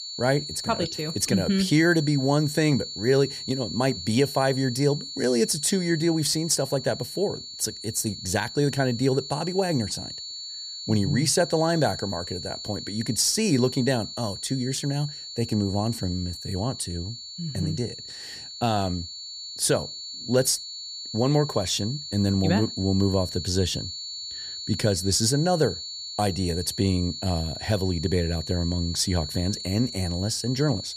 right? It's gonna, Probably two. It's gonna mm-hmm. appear to be one thing, but really, you know, it might be a five year deal, but really it's a two year deal. We've seen stuff like that before. It's, like, it's exactly the kind of deal that Bobby Wagner signed when he mm-hmm. reset the linebacker market at that point. But you could see looking down, oh, two years from now, they can move on from him if they want to, mm-hmm. and they did um so let's one more question and then we'll, mo- we'll move off the position because this is another idea that's being uh heavily debated out there among seahawk fans and analysts and journalists